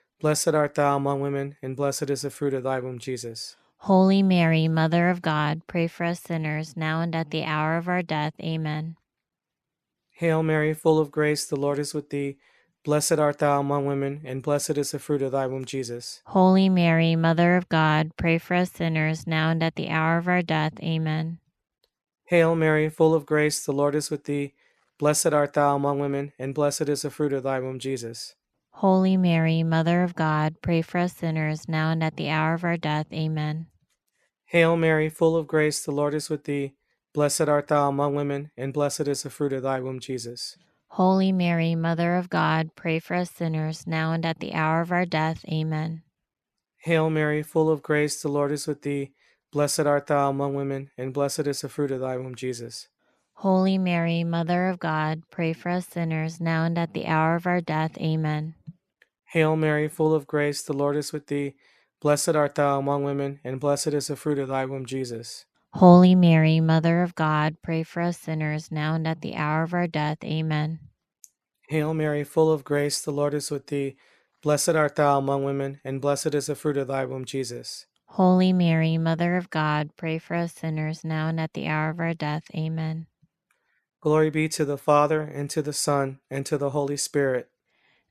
Blessed art thou among women, and blessed is the fruit of thy womb, Jesus. Holy Mary, Mother of God, pray for us sinners now and at the hour of our death. Amen. Hail Mary, full of grace, the Lord is with thee. Blessed art thou among women, and blessed is the fruit of thy womb, Jesus. Holy Mary, Mother of God, pray for us sinners, now and at the hour of our death. Amen. Hail Mary, full of grace, the Lord is with thee. Blessed art thou among women, and blessed is the fruit of thy womb, Jesus. Holy Mary, Mother of God, pray for us sinners, now and at the hour of our death. Amen. Hail Mary, full of grace, the Lord is with thee. Blessed art thou among women, and blessed is the fruit of thy womb, Jesus. Holy Mary, Mother of God, pray for us sinners, now and at the hour of our death, amen. Hail Mary, full of grace, the Lord is with thee. Blessed art thou among women, and blessed is the fruit of thy womb, Jesus. Holy Mary, Mother of God, pray for us sinners, now and at the hour of our death, amen. Hail Mary, full of grace, the Lord is with thee. Blessed art thou among women, and blessed is the fruit of thy womb, Jesus. Holy Mary, Mother of God, pray for us sinners, now and at the hour of our death, amen. Hail Mary, full of grace, the Lord is with thee. Blessed art thou among women, and blessed is the fruit of thy womb, Jesus. Holy Mary, Mother of God, pray for us sinners now and at the hour of our death. Amen. Glory be to the Father, and to the Son, and to the Holy Spirit.